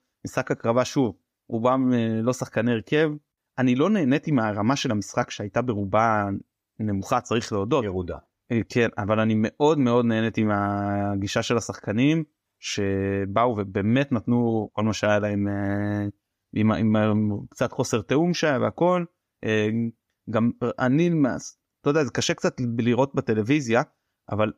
משחק הקרבה שוב. רובם לא שחקני הרכב אני לא נהניתי מהרמה של המשחק שהייתה ברובה נמוכה צריך להודות ירודה. כן אבל אני מאוד מאוד נהניתי, מהגישה של השחקנים שבאו ובאמת נתנו כל מה שהיה להם עם, עם, עם קצת חוסר תאום שהיה והכל גם אני אתה יודע זה קשה קצת לראות בטלוויזיה אבל